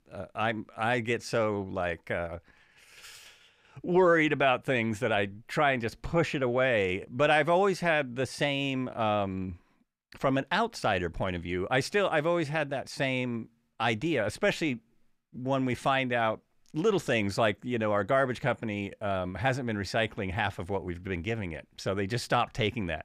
um, uh, I'm I get so like uh, worried about things that I try and just push it away. But I've always had the same um, from an outsider point of view. I still I've always had that same idea, especially when we find out. Little things like you know our garbage company um, hasn't been recycling half of what we've been giving it, so they just stopped taking